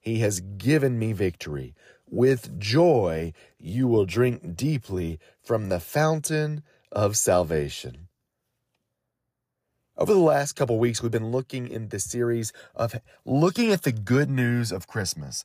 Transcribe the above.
He has given me victory. With joy you will drink deeply from the fountain of salvation. Over the last couple of weeks we've been looking in the series of looking at the good news of Christmas.